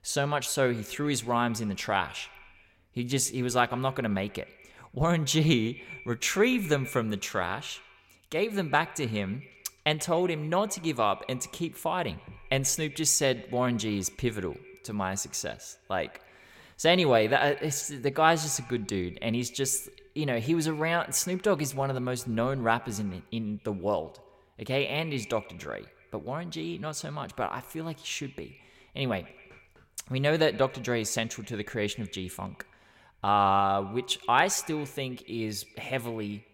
so much so he threw his rhymes in the trash. He just, he was like, I'm not gonna make it. Warren G retrieved them from the trash, gave them back to him, and told him not to give up and to keep fighting. And Snoop just said, Warren G is pivotal to my success. Like, so, anyway, the, the guy's just a good dude, and he's just, you know, he was around. Snoop Dogg is one of the most known rappers in, in the world, okay? And is Dr. Dre. But Warren G, not so much, but I feel like he should be. Anyway, we know that Dr. Dre is central to the creation of G Funk, uh, which I still think is heavily